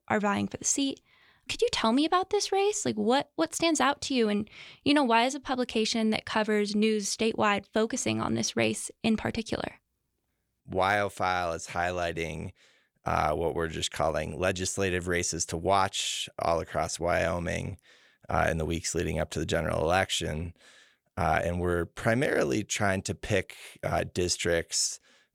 are vying for the seat. Could you tell me about this race? Like what what stands out to you and you know why is a publication that covers news statewide focusing on this race in particular? Wirefile is highlighting uh, what we're just calling legislative races to watch all across wyoming uh, in the weeks leading up to the general election uh, and we're primarily trying to pick uh, districts